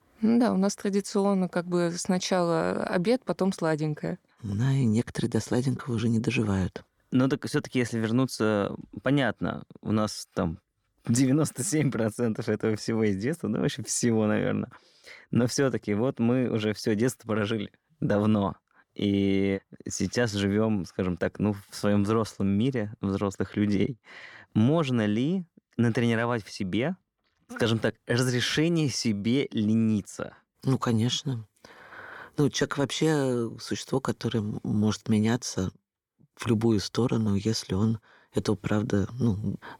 Да, у нас традиционно как бы сначала обед, потом сладенькое. Да, ну, и некоторые до сладенького уже не доживают. Но ну, так все таки если вернуться, понятно, у нас там 97% этого всего из детства, да, вообще всего, наверное. Но все таки вот мы уже все детство прожили давно. И сейчас живем, скажем так, ну, в своем взрослом мире взрослых людей. Можно ли натренировать в себе скажем так, разрешение себе лениться. Ну, конечно. Ну, человек вообще существо, которое может меняться в любую сторону, если он это, правда, ну,